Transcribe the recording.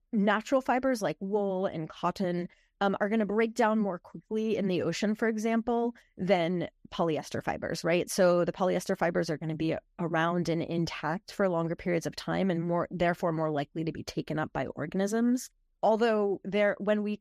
natural fibers like wool and cotton um, are going to break down more quickly in the ocean, for example, than polyester fibers. Right. So the polyester fibers are going to be around and intact for longer periods of time, and more therefore more likely to be taken up by organisms. Although there, when we